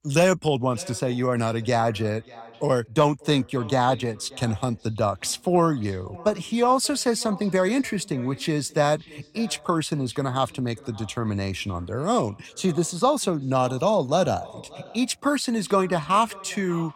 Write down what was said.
leopold wants to say you are not a gadget or don't think your gadgets can hunt the ducks for you. But he also says something very interesting, which is that each person is gonna to have to make the determination on their own. See, this is also not at all Luddite. Each person is going to have to